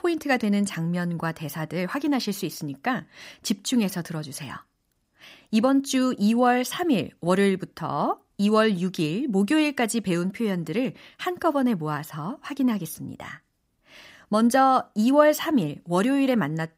되는 장면과 대사들 확인하실 수 있으니까 집중해서 들어주세요. 이번 주 2월 3일 월요일부터 2월 6일 목요일까지 배운 표현들을 한꺼번에 모아서 확인하겠습니다. 먼저 2월 3일 월요일에